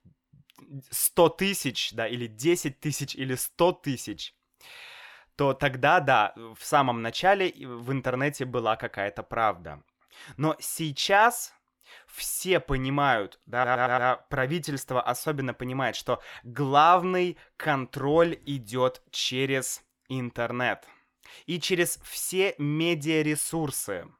100 тысяч да, или 10 тысяч или 100 тысяч, то тогда, да, в самом начале в интернете была какая-то правда. Но сейчас все понимают, да, правительство особенно понимает, что главный контроль идет через интернет и через все медиаресурсы.